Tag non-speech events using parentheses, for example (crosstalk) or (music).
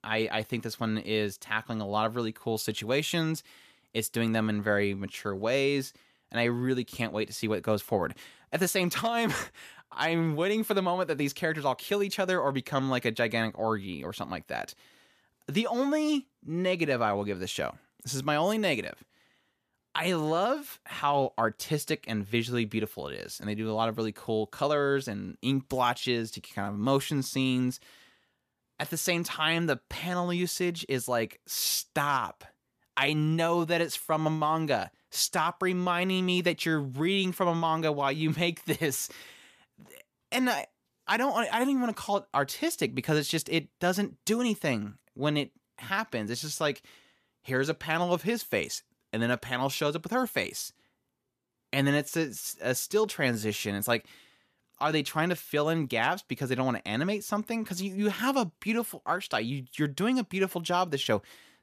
I I think this one is tackling a lot of really cool situations. It's doing them in very mature ways, and I really can't wait to see what goes forward. At the same time. (laughs) I'm waiting for the moment that these characters all kill each other or become like a gigantic orgy or something like that. The only negative I will give this show, this is my only negative. I love how artistic and visually beautiful it is. And they do a lot of really cool colors and ink blotches to kind of motion scenes. At the same time, the panel usage is like, stop. I know that it's from a manga. Stop reminding me that you're reading from a manga while you make this and I, I, don't, I don't even want to call it artistic because it's just it doesn't do anything when it happens it's just like here's a panel of his face and then a panel shows up with her face and then it's a, a still transition it's like are they trying to fill in gaps because they don't want to animate something because you, you have a beautiful art style you, you're doing a beautiful job the show